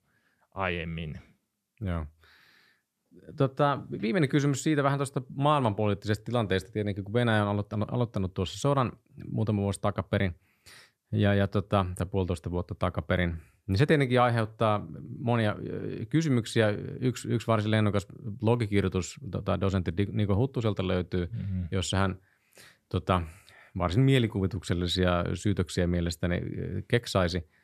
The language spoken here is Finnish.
aiemmin. Joo. Tota, viimeinen kysymys siitä vähän tuosta maailmanpoliittisesta tilanteesta. Tietenkin kun Venäjä on aloittanut, aloittanut tuossa sodan muutama vuosi takaperin ja, ja tota, puolitoista vuotta takaperin, niin se tietenkin aiheuttaa monia kysymyksiä. Yksi, yksi varsin lennokas blogikirjoitus tota, dosentti Niiko Huttuselta löytyy, mm-hmm. jossa hän tota, varsin mielikuvituksellisia syytöksiä mielestäni keksaisi.